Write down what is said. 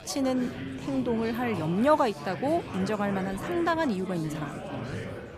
행동을 할 염려가 있다고 인정할 만한 상당한 이유가 있는 사람. 음.